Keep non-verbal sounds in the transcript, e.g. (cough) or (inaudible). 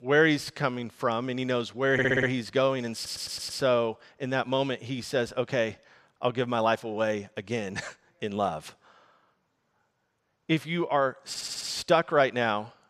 Where he's coming from, and he knows where he's going. And so, in that moment, he says, Okay, I'll give my life away again (laughs) in love. If you are stuck right now,